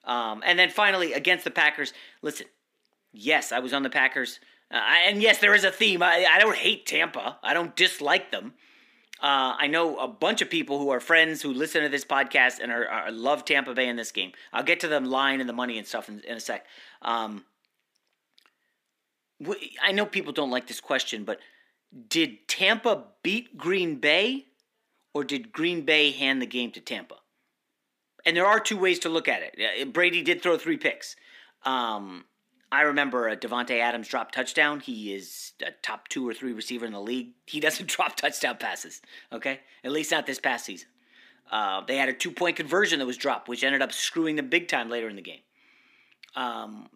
and then finally against the Packers. Listen, yes, I was on the Packers, uh, and yes, there is a theme. I, I don't hate Tampa. I don't dislike them. Uh, I know a bunch of people who are friends who listen to this podcast and are, are love Tampa Bay in this game. I'll get to the line and the money and stuff in, in a sec. Um, we, I know people don't like this question, but did Tampa beat Green Bay, or did Green Bay hand the game to Tampa? And there are two ways to look at it. Brady did throw three picks. Um, I remember a Devontae Adams dropped touchdown. He is a top two or three receiver in the league. He doesn't drop touchdown passes, okay? At least not this past season. Uh, they had a two-point conversion that was dropped, which ended up screwing them big time later in the game. Um,